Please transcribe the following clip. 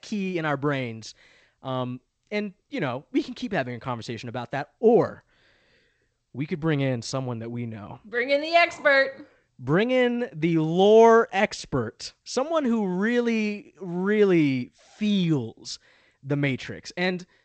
key in our brains, um, and you know we can keep having a conversation about that, or we could bring in someone that we know. Bring in the expert. Bring in the lore expert, someone who really, really feels the Matrix. And